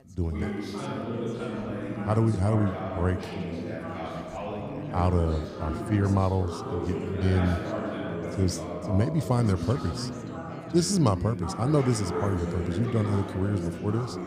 doing that how do we how do we break out of our fear models and get men to to maybe find their purpose this is my purpose I know this is part of your purpose you've done other careers before this